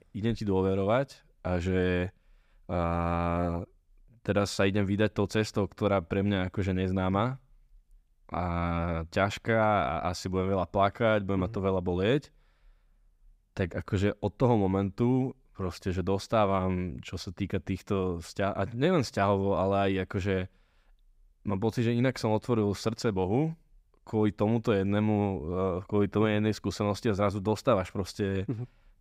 idem ti dôverovať a že uh, teraz sa idem vydať tou cestou, ktorá pre mňa akože neznáma a ťažká a asi budem veľa plakať, bude mm. ma to veľa bolieť. Tak akože od toho momentu proste, že dostávam, čo sa týka týchto, stia- a nie len stiahovo, ale aj akože, mám pocit, že inak som otvoril srdce Bohu, kvôli tomuto jednému, kvôli tomu jednej skúsenosti a zrazu dostávaš proste... Mm